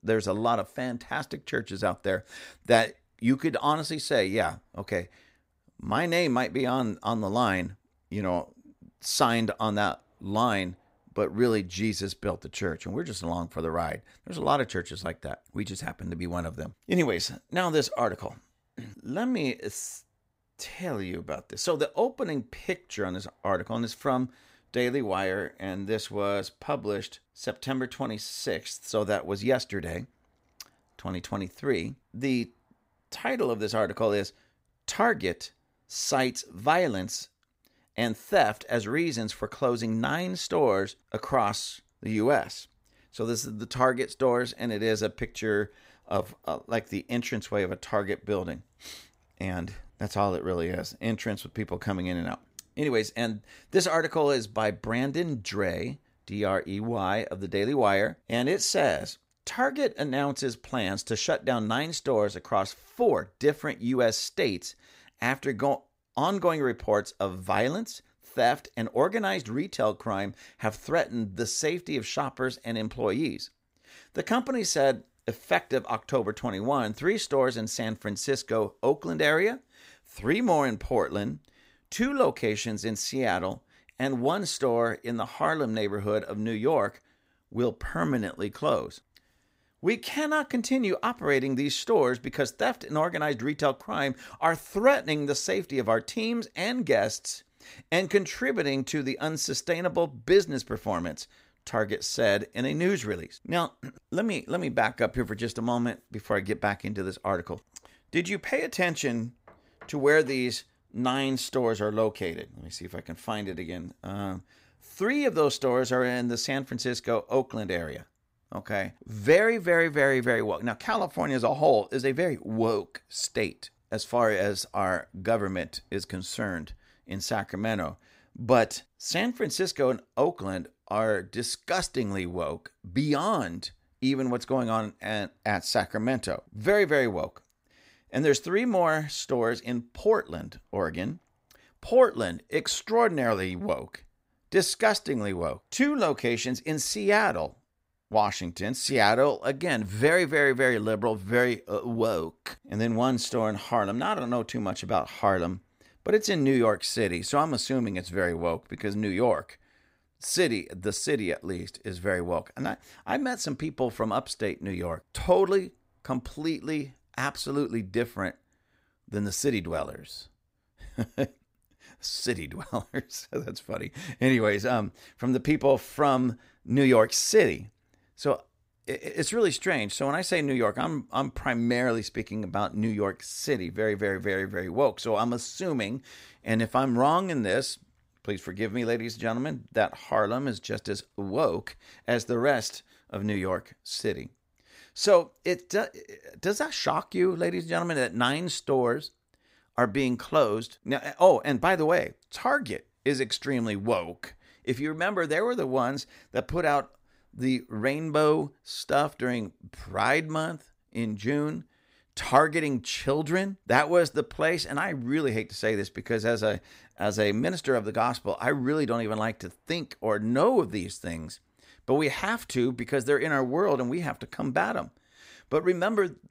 there's a lot of fantastic churches out there that you could honestly say, yeah, okay, my name might be on on the line, you know, signed on that line, but really Jesus built the church, and we're just along for the ride. There's a lot of churches like that. We just happen to be one of them. Anyways, now this article, let me tell you about this. So the opening picture on this article, and it's from. Daily Wire, and this was published September 26th. So that was yesterday, 2023. The title of this article is Target Cites Violence and Theft as Reasons for Closing Nine Stores Across the U.S. So this is the Target stores, and it is a picture of uh, like the entranceway of a Target building. And that's all it really is entrance with people coming in and out. Anyways, and this article is by Brandon Dre, Drey, D R E Y of the Daily Wire, and it says, Target announces plans to shut down 9 stores across 4 different US states after ongoing reports of violence, theft, and organized retail crime have threatened the safety of shoppers and employees. The company said, effective October 21, three stores in San Francisco Oakland area, three more in Portland, Two locations in Seattle and one store in the Harlem neighborhood of New York will permanently close. We cannot continue operating these stores because theft and organized retail crime are threatening the safety of our teams and guests and contributing to the unsustainable business performance, Target said in a news release. Now, let me let me back up here for just a moment before I get back into this article. Did you pay attention to where these nine stores are located let me see if i can find it again uh, three of those stores are in the san francisco oakland area okay very very very very woke now california as a whole is a very woke state as far as our government is concerned in sacramento but san francisco and oakland are disgustingly woke beyond even what's going on at, at sacramento very very woke and there's three more stores in portland oregon portland extraordinarily woke disgustingly woke two locations in seattle washington seattle again very very very liberal very woke and then one store in harlem now i don't know too much about harlem but it's in new york city so i'm assuming it's very woke because new york city the city at least is very woke and i i met some people from upstate new york totally completely absolutely different than the city dwellers city dwellers that's funny anyways um from the people from new york city so it's really strange so when i say new york i'm i'm primarily speaking about new york city very very very very woke so i'm assuming and if i'm wrong in this please forgive me ladies and gentlemen that harlem is just as woke as the rest of new york city so it, does that shock you ladies and gentlemen that nine stores are being closed now oh and by the way target is extremely woke if you remember they were the ones that put out the rainbow stuff during pride month in june targeting children that was the place and i really hate to say this because as a as a minister of the gospel i really don't even like to think or know of these things but we have to because they're in our world and we have to combat them. But remember,